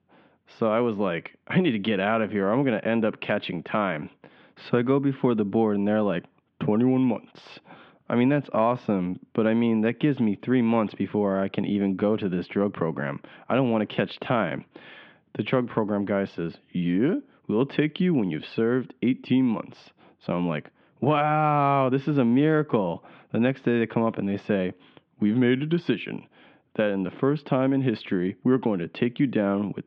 So, I was like, I need to get out of here. Or I'm going to end up catching time. So, I go before the board and they're like, 21 months. I mean, that's awesome, but I mean, that gives me three months before I can even go to this drug program. I don't want to catch time. The drug program guy says, Yeah, we'll take you when you've served 18 months. So, I'm like, Wow, this is a miracle. The next day they come up and they say, We've made a decision. That in the first time in history, we're going to take you down with